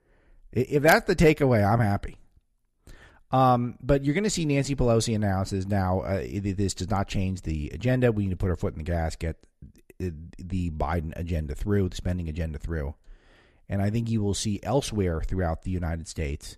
If that's the takeaway, I'm happy. Um, but you're going to see Nancy Pelosi announces now. Uh, this does not change the agenda. We need to put our foot in the gas. Get. The Biden agenda through, the spending agenda through. And I think you will see elsewhere throughout the United States